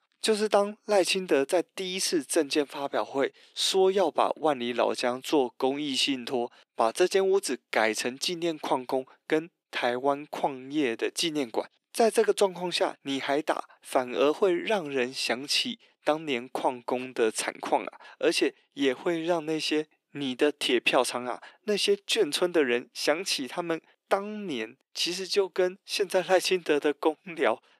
，就是当赖清德在第一次政见发表会说要把万里老姜做公益信托，把这间屋子改成纪念矿工跟台湾矿业的纪念馆。在这个状况下，你还打，反而会让人想起当年矿工的惨况啊！而且也会让那些你的铁票仓啊，那些眷村的人想起他们当年，其实就跟现在赖清德的公寮